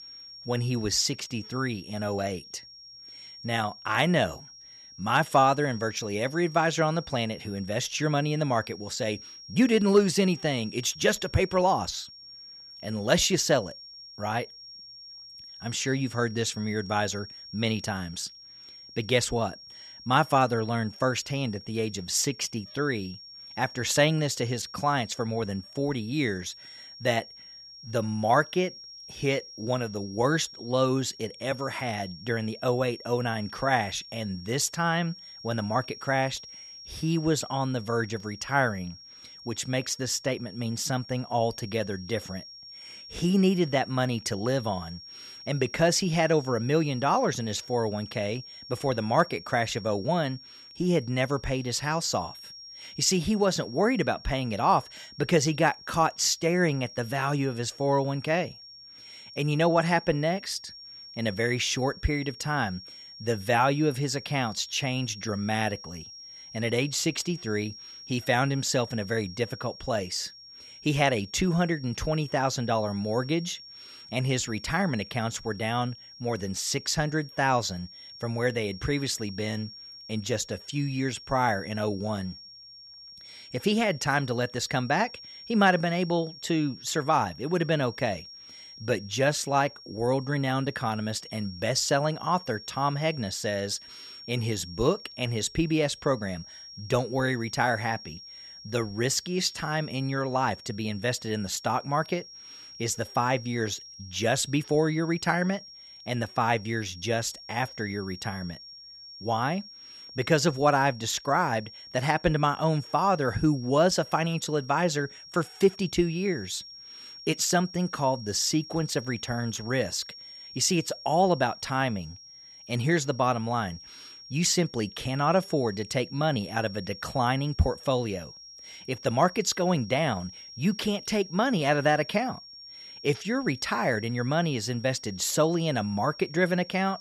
when he was 63 in 08. Now, I know. My father and virtually every advisor on the planet who invests your money in the market will say, You didn't lose anything. It's just a paper loss, unless you sell it, right? I'm sure you've heard this from your advisor many times. But guess what? My father learned firsthand at the age of 63, after saying this to his clients for more than 40 years, that the market hit one of the worst lows it ever had during the 0809 crash and this time when the market crashed he was on the verge of retiring which makes this statement mean something altogether different he needed that money to live on and because he had over a million dollars in his 401k before the market crash of 01 he had never paid his house off you see he wasn't worried about paying it off because he got caught staring at the value of his 401k and you know what happened next? In a very short period of time, the value of his accounts changed dramatically. And at age 63, he found himself in a very difficult place. He had a $220,000 mortgage, and his retirement accounts were down more than $600,000 from where they had previously been in just a few years prior in 01. If he had time to let this come back, he might have been able to survive. It would have been okay. But just like world renowned economist and best selling author Tom Hegna says in his book and his PBS program, Don't Worry, Retire Happy, the riskiest time in your life to be invested in the stock market is the five years just before your retirement and the five years just after your retirement. Why? Because of what I've described that happened to my own father, who was a financial advisor for 52 years. It's something called the sequence of returns risk. You see, it's all about timing. And here's the bottom line you simply cannot afford to take money out of a declining portfolio. If the market's going down, you can't take money out of that account. If you're retired and your money is invested solely in a market driven